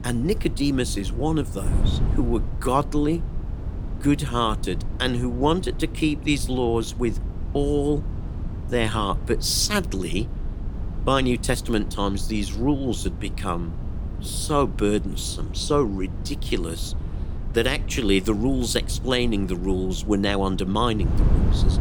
and Nicodemus is one of those who were godly good-hearted and who wanted to keep these laws with all their heart but sadly by new testament times these rules had become so burdensome so ridiculous that actually the rules explaining the rules were now undermining the rules as